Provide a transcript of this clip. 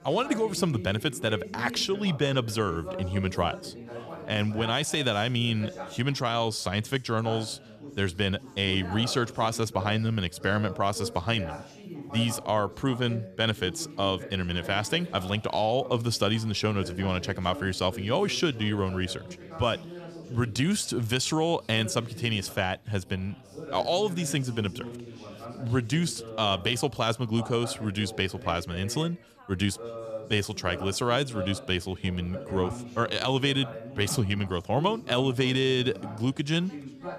I wanted to go over some of the benefits that have actually been observed in human trials. And when I say that, I mean human trials, scientific journals. There's been a research process behind them, an experiment process behind them. These are proven benefits of intermittent fasting. I've linked all of the studies in the show notes if you want to check them out for yourself. And you always should do your own research. But Reduced visceral and subcutaneous fat has been all of these things have been observed. Reduced uh, basal plasma glucose, reduced basal plasma insulin, reduced basal triglycerides, reduced basal human growth or elevated basal human growth hormone, elevated glucogen,